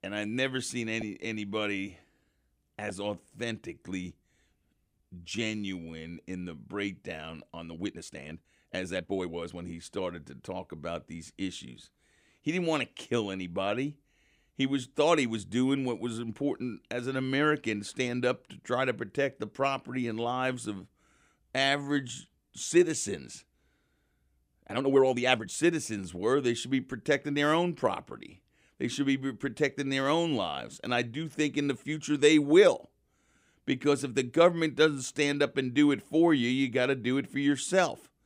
and i never seen any, anybody as authentically genuine in the breakdown on the witness stand as that boy was when he started to talk about these issues he didn't want to kill anybody he was thought he was doing what was important as an american stand up to try to protect the property and lives of average citizens i don't know where all the average citizens were they should be protecting their own property they should be protecting their own lives. And I do think in the future they will. Because if the government doesn't stand up and do it for you, you got to do it for yourself,